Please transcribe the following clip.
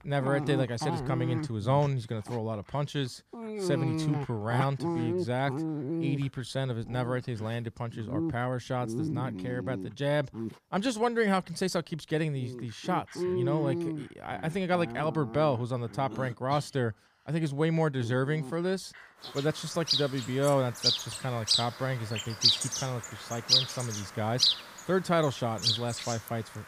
Navarrete like I said is coming into his own. He's going to throw a lot of punches. 72 per round to be exact. 80% of his Navarrete's landed punches are power shots. Does not care about the jab. I'm just wondering how Canseco keeps getting these these shots. You know like I, I think a guy like Albert Bell who's on the top rank roster, I think is way more deserving for this. But that's just like the WBO. And that's just kind of like top rank. It's like they, they keep kind of like recycling some of these guys. Third title shot in his last five fights